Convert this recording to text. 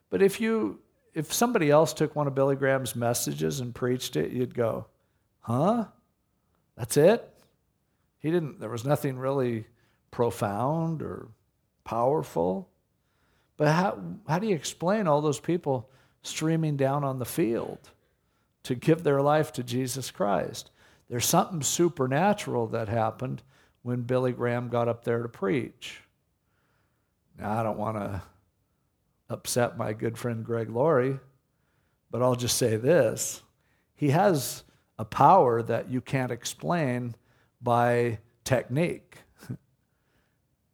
but if you if somebody else took one of billy graham's messages and preached it you'd go huh that's it he didn't there was nothing really profound or powerful but how, how do you explain all those people streaming down on the field to give their life to Jesus Christ? There's something supernatural that happened when Billy Graham got up there to preach. Now, I don't want to upset my good friend Greg Laurie, but I'll just say this. He has a power that you can't explain by technique.